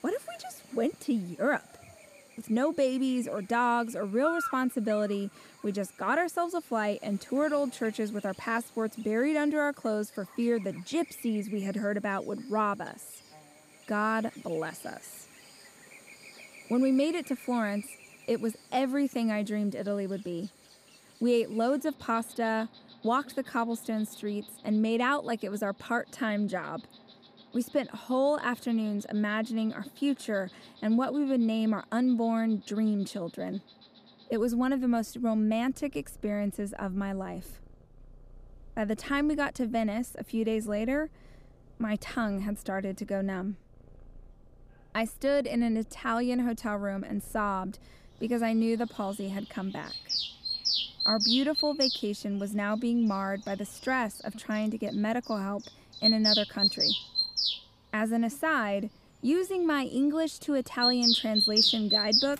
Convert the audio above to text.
what if we just went to Europe? With no babies or dogs or real responsibility, we just got ourselves a flight and toured old churches with our passports buried under our clothes for fear the gypsies we had heard about would rob us. God bless us. When we made it to Florence, it was everything I dreamed Italy would be. We ate loads of pasta, walked the cobblestone streets, and made out like it was our part time job. We spent whole afternoons imagining our future and what we would name our unborn dream children. It was one of the most romantic experiences of my life. By the time we got to Venice a few days later, my tongue had started to go numb. I stood in an Italian hotel room and sobbed because I knew the palsy had come back. Our beautiful vacation was now being marred by the stress of trying to get medical help in another country. As an aside, using my English to Italian translation guidebook